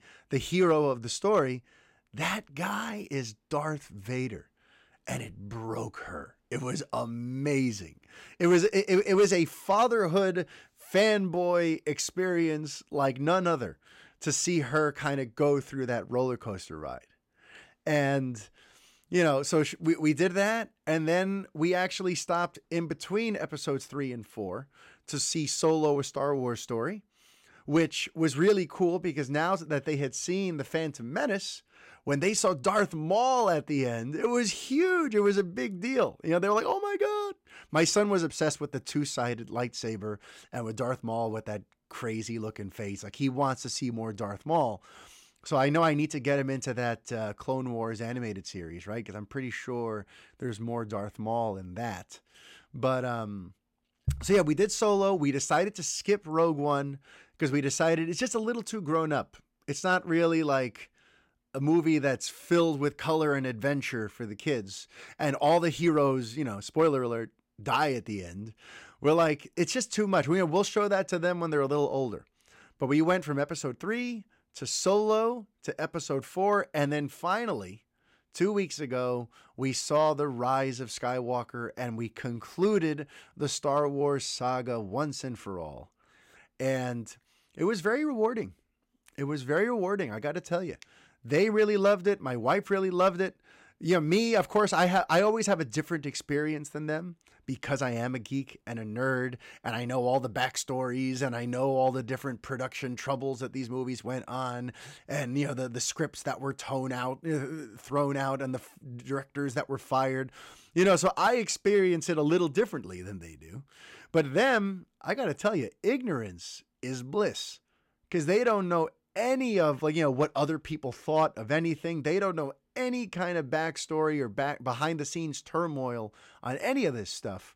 the hero of the story. That guy is Darth Vader. And it broke her. It was amazing. It was it, it was a fatherhood fanboy experience like none other. To see her kind of go through that roller coaster ride. And, you know, so we, we did that. And then we actually stopped in between episodes three and four to see solo a Star Wars story. Which was really cool because now that they had seen the Phantom Menace, when they saw Darth Maul at the end, it was huge. It was a big deal. You know, they were like, oh my God. My son was obsessed with the two sided lightsaber and with Darth Maul with that crazy looking face. Like he wants to see more Darth Maul. So I know I need to get him into that uh, Clone Wars animated series, right? Because I'm pretty sure there's more Darth Maul in that. But, um,. So, yeah, we did solo. We decided to skip Rogue One because we decided it's just a little too grown up. It's not really like a movie that's filled with color and adventure for the kids, and all the heroes, you know, spoiler alert, die at the end. We're like, it's just too much. We, we'll show that to them when they're a little older. But we went from episode three to solo to episode four, and then finally. Two weeks ago, we saw the rise of Skywalker and we concluded the Star Wars saga once and for all. And it was very rewarding. It was very rewarding, I gotta tell you. They really loved it, my wife really loved it. Yeah, you know, me. Of course, I have. I always have a different experience than them because I am a geek and a nerd, and I know all the backstories and I know all the different production troubles that these movies went on, and you know the, the scripts that were tone out, uh, thrown out, and the f- directors that were fired. You know, so I experience it a little differently than they do. But them, I got to tell you, ignorance is bliss because they don't know any of like you know what other people thought of anything. They don't know. Any kind of backstory or back behind the scenes turmoil on any of this stuff,